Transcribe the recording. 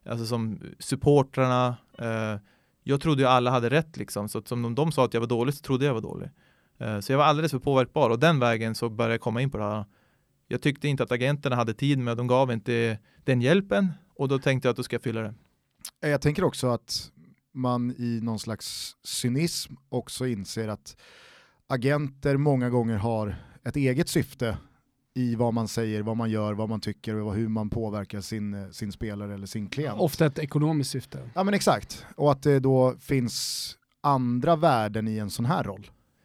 alltså som supportrarna jag trodde ju alla hade rätt liksom så att om de, de sa att jag var dålig så trodde jag var dålig så jag var alldeles för påverkbar och den vägen så började jag komma in på det här jag tyckte inte att agenterna hade tid men de gav inte den hjälpen och då tänkte jag att då ska jag fylla det jag tänker också att man i någon slags cynism också inser att agenter många gånger har ett eget syfte i vad man säger, vad man gör, vad man tycker och hur man påverkar sin, sin spelare eller sin klient. Ofta ett ekonomiskt syfte. Ja men exakt, och att det då finns andra värden i en sån här roll.